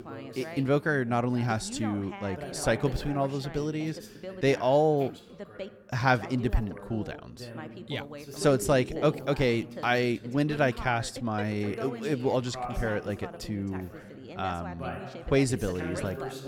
it, invoker not only has to like cycle between all those abilities they all have independent cooldowns yeah so it's like okay okay i when did i cast my it, it, i'll just compare it like it to um Quay's abilities like